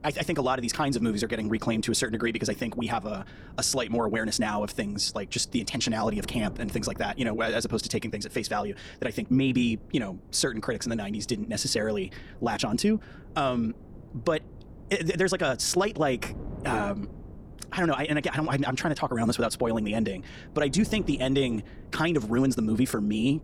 I, th- I think a lot of these kinds of movies are getting reclaimed to a certain degree because I think we have a a slight more awareness now of things like just the intentionality of camp and things like that, you know, as opposed to taking things at face value. That I think maybe you know certain critics in the '90s didn't necessarily latch onto. Um, but it, there's like a slight, like yeah. um, I don't know. I and again, I don't. I'm trying to talk around this without spoiling the ending. But I do think the ending kind of ruins the movie for me